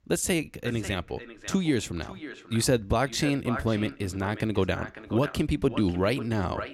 Let's take an example. Two years from now, you said blockchain employment is not going to go down. What can people do right now